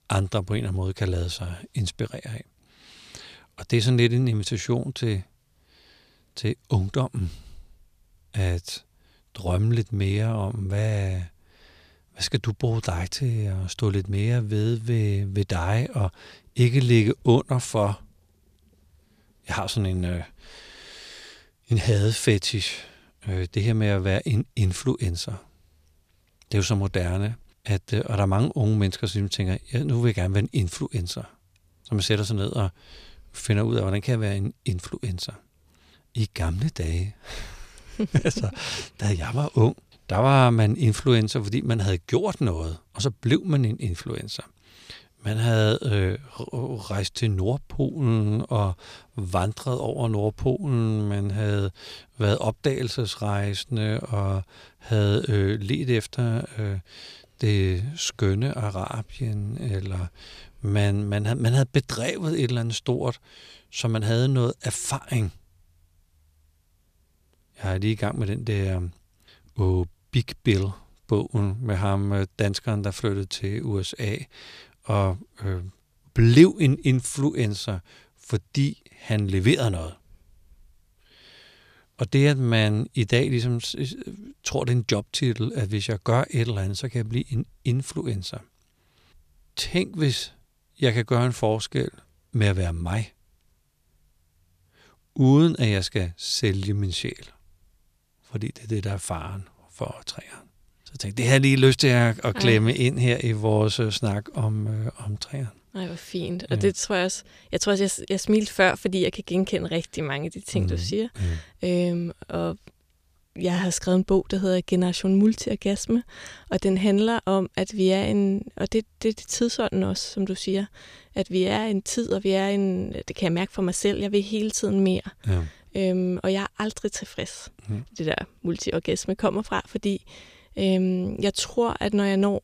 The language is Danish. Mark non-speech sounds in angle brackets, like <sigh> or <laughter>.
andre på en eller anden måde kan lade sig inspirere af. Og det er sådan lidt en invitation til, til ungdommen, at drømme lidt mere om, hvad, hvad skal du bruge dig til at stå lidt mere ved, ved ved dig og ikke ligge under for? Jeg har sådan en øh, en hadefetish. Det her med at være en influencer. Det er jo så moderne, at, og der er mange unge mennesker, som tænker, ja, nu vil jeg gerne være en influencer. Så man sætter sig ned og finder ud af, hvordan jeg kan jeg være en influencer? I gamle dage, <laughs> <laughs> da jeg var ung, der var man influencer, fordi man havde gjort noget, og så blev man en influencer. Man havde øh, rejst til Nordpolen og vandret over Nordpolen. Man havde været opdagelsesrejsende og havde øh, let efter øh, det skønne Arabien eller man, man havde man havde bedrevet et eller andet stort, så man havde noget erfaring. Jeg er lige i gang med den der oh, Big Bill-bogen med ham, danskeren, der flyttede til USA, og øh, blev en influencer, fordi han leverede noget. Og det, at man i dag ligesom tror, det er en jobtitel, at hvis jeg gør et eller andet, så kan jeg blive en influencer. Tænk, hvis jeg kan gøre en forskel med at være mig, uden at jeg skal sælge min sjæl, fordi det er det, der er faren for træerne. Så jeg tænkte, det har jeg lige lyst til at klemme ind her i vores snak om Nej, Det var fint. Og ja. det tror jeg også, jeg tror, også, jeg, jeg smilt før, fordi jeg kan genkende rigtig mange af de ting, mm. du siger. Mm. Øhm, og jeg har skrevet en bog, der hedder Generation Multiorgasme, og den handler om, at vi er en, og det er det, det, det tidsården også, som du siger. At vi er en tid, og vi er en, det kan jeg mærke for mig selv, jeg vil hele tiden mere. Ja. Øhm, og jeg er aldrig tilfreds, mm. det der multiorgasme kommer fra, fordi øhm, jeg tror, at når jeg når